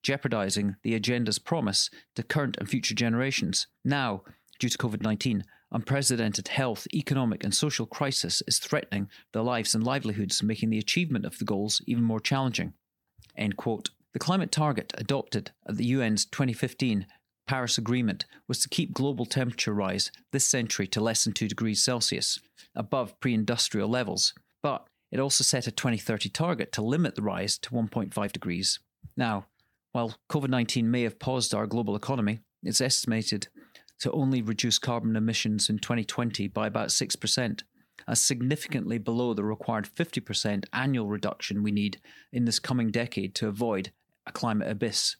jeopardising the agenda's promise to current and future generations. Now, due to COVID-19, unprecedented health, economic and social crisis is threatening the lives and livelihoods, making the achievement of the goals even more challenging." End quote. The climate target adopted at the UN's 2015 Paris Agreement was to keep global temperature rise this century to less than 2 degrees Celsius above pre-industrial levels, but it also set a 2030 target to limit the rise to 1.5 degrees. Now, while COVID-19 may have paused our global economy, it's estimated to only reduce carbon emissions in 2020 by about 6%, as significantly below the required 50% annual reduction we need in this coming decade to avoid a climate abyss.